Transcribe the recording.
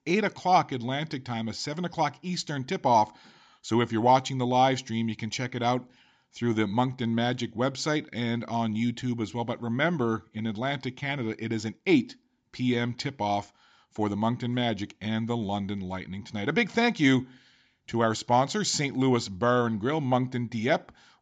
8 o'clock Atlantic time, a 7 o'clock Eastern tip off. So, if you're watching the live stream, you can check it out through the Moncton Magic website and on YouTube as well. But remember, in Atlantic Canada, it is an 8 p.m. tip-off for the Moncton Magic and the London Lightning tonight. A big thank you to our sponsor, St. Louis Bar & Grill, Moncton Dieppe.